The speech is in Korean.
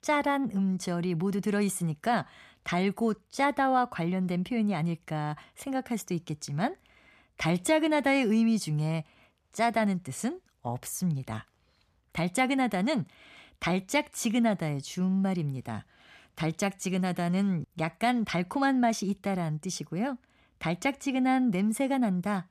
음절이 모두 들어있으니까 달고 짜다와 관련된 표현이 아닐까 생각할 수도 있겠지만 달짜근하다의 의미 중에 짜다는 뜻은 없습니다. 달짜근하다는 달짝지근하다의 주음말입니다. 달짝지근하다는 약간 달콤한 맛이 있다라는 뜻이고요. 달짝지근한 냄새가 난다.